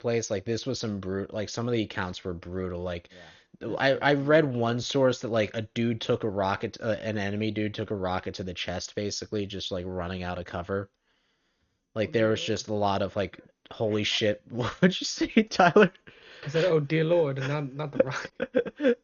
like this was some brute like some of the accounts were brutal like yeah. I, I read one source that like a dude took a rocket to, uh, an enemy dude took a rocket to the chest basically just like running out of cover like there was just a lot of like Holy shit, what did you say, Tyler? I said, Oh, dear lord, and not the rock. Right.